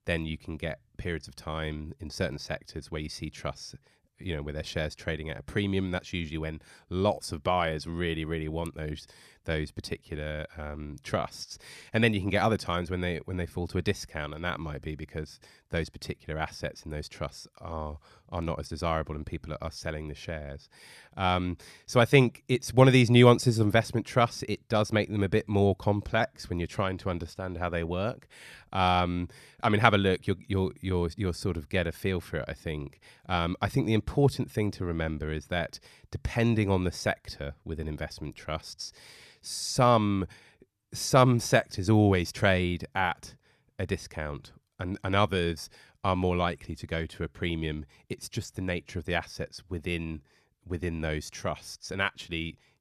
then you can get periods of time in certain sectors where you see trusts you know where their shares trading at a premium that's usually when lots of buyers really really want those those particular um, trusts and then you can get other times when they when they fall to a discount and that might be because those particular assets in those trusts are are not as desirable and people are, are selling the shares. Um, so I think it's one of these nuances of investment trusts it does make them a bit more complex when you're trying to understand how they work. Um, I mean have a look you'll sort of get a feel for it I think. Um, I think the important thing to remember is that depending on the sector within investment trusts, some, some sectors always trade at a discount and, and others are more likely to go to a premium. it's just the nature of the assets within, within those trusts. and actually,